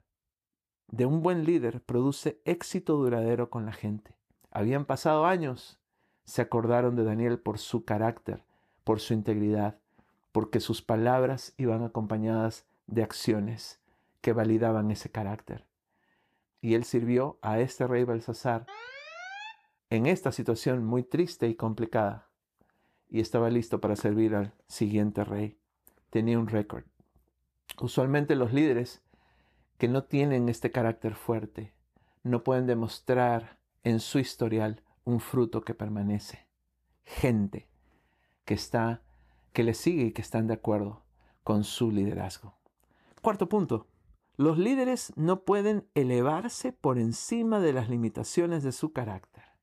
de un buen líder produce éxito duradero con la gente. Habían pasado años, se acordaron de Daniel por su carácter, por su integridad, porque sus palabras iban acompañadas de acciones que validaban ese carácter y él sirvió a este rey Belzazar en esta situación muy triste y complicada y estaba listo para servir al siguiente rey tenía un récord usualmente los líderes que no tienen este carácter fuerte no pueden demostrar en su historial un fruto que permanece gente que está que le sigue y que están de acuerdo con su liderazgo cuarto punto los líderes no pueden elevarse por encima de las limitaciones de su carácter.